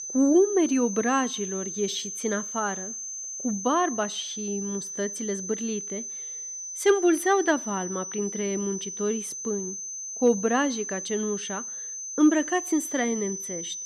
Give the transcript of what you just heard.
cu umerii obrajilor ieșiți în afară, cu barba și mustățile zbârlite, se îmbulzeau de valma printre muncitorii spâni, cu obrajii ca cenușa, îmbrăcați în străinemțești,